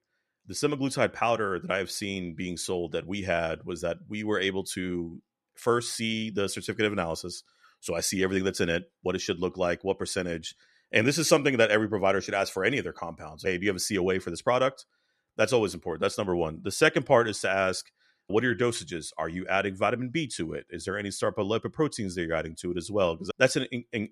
The semaglutide powder that I have seen being sold that we had was that we were able to first see the certificate of analysis. So I see everything that's in it, what it should look like, what percentage. And this is something that every provider should ask for any of their compounds. Hey, do you have a COA for this product? That's always important. That's number one. The second part is to ask. What are your dosages? Are you adding vitamin B to it? Is there any proteins that you're adding to it as well? Because that's an in,